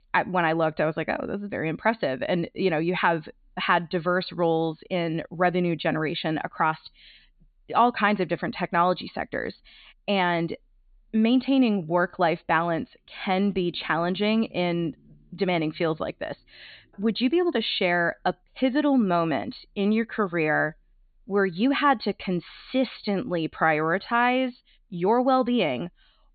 I, when I looked, I was like, oh, this is very impressive. And, you know, you have had diverse roles in revenue generation across all kinds of different technology sectors. And maintaining work-life balance can be challenging in demanding fields like this. Would you be able to share a pivotal moment in your career? Where you had to consistently prioritize your well being